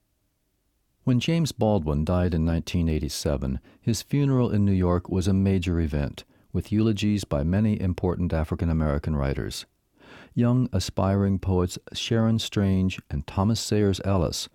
when james baldwin died in nineteen eighty seven his funeral in new york was a major event with eulogies by many important african american writers young aspiring poets sharon strange and thomas sayers ellis